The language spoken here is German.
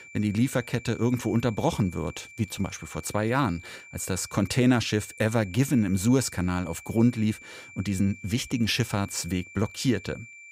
wenn die Lieferkette irgendwo unterbrochen wird, wie zum Beispiel vor zwei Jahren, als das Containerschiff Ever Given im Suezkanal auf Grund lief und diesen wichtigen Schifffahrtsweg blockierte.